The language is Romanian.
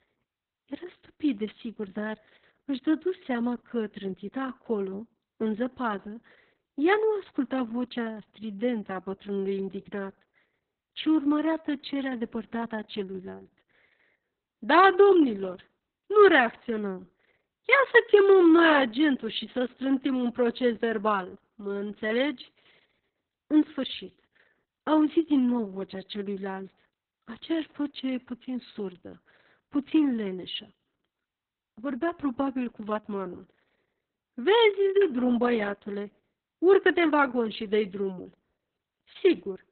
Era stupid, desigur, dar își dădu seama că, trântită acolo, în zăpadă, ea nu asculta vocea stridentă a bătrânului indignat, ci urmărea tăcerea depărtată a celuilalt. Da, domnilor, nu reacționăm. Ia să chemăm noi agentul și să strântim un proces verbal, mă înțelegi? În sfârșit, auzi din nou vocea celuilalt, aceeași voce puțin surdă, puțin leneșă. Vorbea probabil cu vatmanul. Vezi de drum, băiatule, urcă în vagon și dai drumul. Sigur,